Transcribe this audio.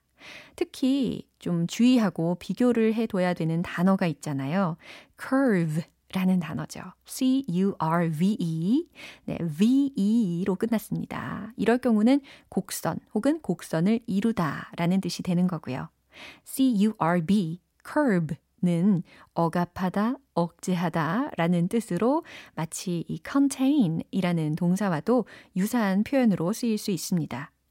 특히 좀 주의하고 비교를 해 둬야 되는 단어가 있잖아요. curve라는 단어죠. c-u-r-v-e. 네, v-e로 끝났습니다. 이럴 경우는 곡선 혹은 곡선을 이루다 라는 뜻이 되는 거고요. c-u-r-b. Curb는 억압하다, 억제하다라는 뜻으로 마치 이 contain이라는 동사와도 유사한 표현으로 쓰일 수 있습니다.